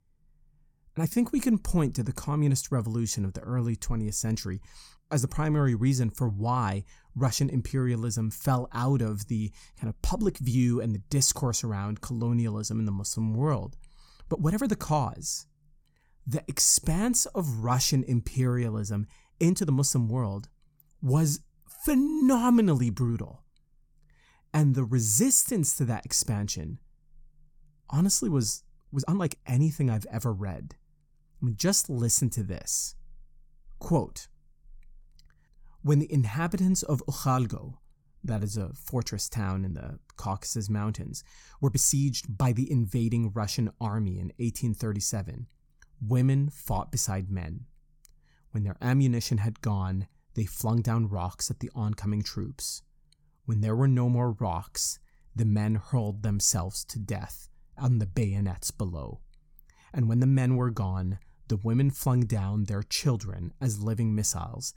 And I think we can point to the communist revolution of the early 20th century as the primary reason for why Russian imperialism fell out of the kind of public view and the discourse around colonialism in the Muslim world. But whatever the cause, the expanse of Russian imperialism into the Muslim world was phenomenally brutal. And the resistance to that expansion honestly was. Was unlike anything I've ever read. I mean, just listen to this. Quote When the inhabitants of Ojalgo, that is a fortress town in the Caucasus Mountains, were besieged by the invading Russian army in 1837, women fought beside men. When their ammunition had gone, they flung down rocks at the oncoming troops. When there were no more rocks, the men hurled themselves to death. On the bayonets below. And when the men were gone, the women flung down their children as living missiles